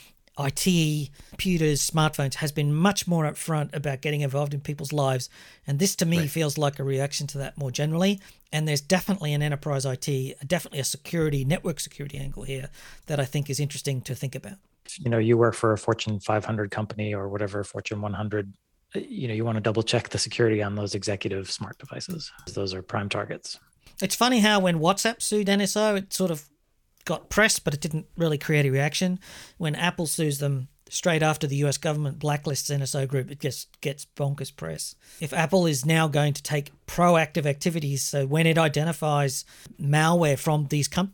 IT, computers, smartphones has been much more upfront about getting involved in people's lives. And this to me right. feels like a reaction to that more generally. And there's definitely an enterprise IT, definitely a security, network security angle here that I think is interesting to think about. You know, you work for a Fortune 500 company or whatever, Fortune 100, you know, you want to double check the security on those executive smart devices. Those are prime targets. It's funny how when WhatsApp sued NSO, it sort of Got press, but it didn't really create a reaction. When Apple sues them straight after the US government blacklists NSO Group, it just gets bonkers press. If Apple is now going to take proactive activities, so when it identifies malware from these